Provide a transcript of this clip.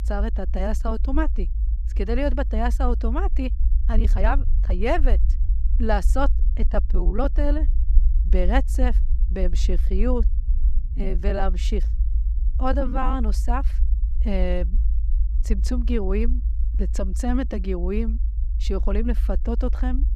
את הטייס האוטומטי. אז כדי להיות בטייס האוטומטי, אני חייב, חייבת, לעשות את הפעולות האלה ברצף, בהמשכיות ולהמשיך. עוד דבר נוסף, צמצום גירויים, לצמצם את הגירויים שיכולים לפתות אתכם.